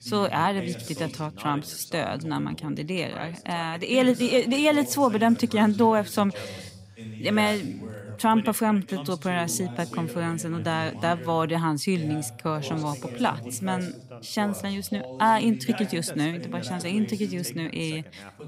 så är det viktigt att ha Trumps stöd när man kandiderar. Det är, det är, det är lite svårbedömt tycker jag ändå eftersom Trump har skämtat på den här CPAC-konferensen och där, där var det hans hyllningskör som var på plats, men känslan just nu, är intrycket, just nu inte bara känslan, intrycket just nu är